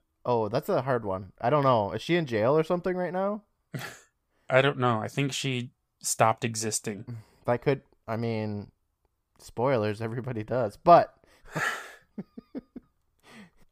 Oh, that's a hard one. I don't know. Is she in jail or something right now? I don't know. I think she stopped existing. I could, I mean, spoilers. Everybody does. But.